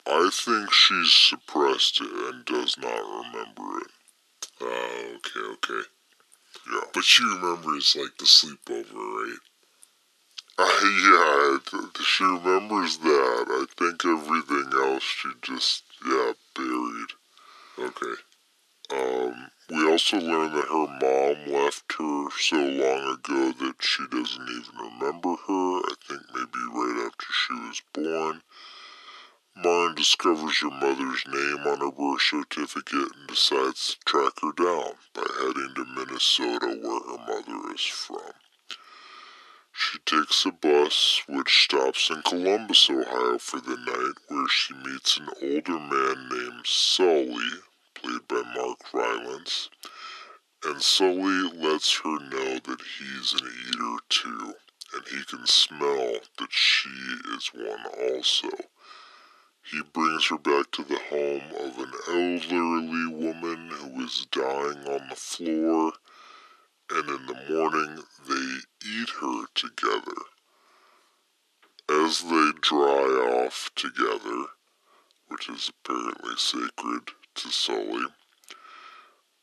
I think she's suppressed it and does not remember it. Oh, uh, okay, okay. Yeah. But she remembers like the sleepover, right? Uh, yeah, th- she remembers that. I think everything else she just yeah, buried. Okay. Um, we also learn that her mom left her so long ago that she doesn't even remember her. I think maybe right after she was born. Marin discovers her mother's name on her birth certificate and decides to track her down by heading to Minnesota, where her mother is from. She takes a bus which stops in Columbus, Ohio, for the night, where she meets an older man named Sully, played by Mark Rylance. And Sully lets her know that he's an eater too, and he can smell that she is one also he brings her back to the home of an elderly woman who is dying on the floor, and in the morning they "eat her together." as they dry off together, which is apparently sacred to sully,